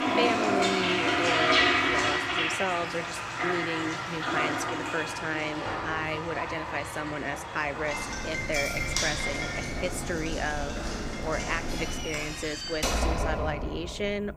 family or the adolescents themselves or just meeting new clients for the first time i would identify someone as high risk if they're expressing a history of or active experiences with suicidal ideation